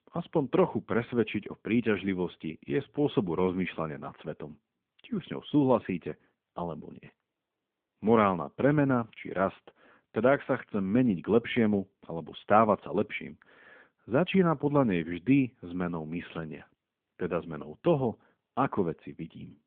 aspoň trochu presvedčiť o príťažlivosti je spôsobu rozmýšľania nad svetom. Či už s ňou súhlasíte, alebo nie. Morálna premena či rast, teda ak sa chcem meniť k lepšiemu alebo stávať sa lepším, začína podľa nej vždy zmenou myslenia, teda zmenou toho, ako veci vidím.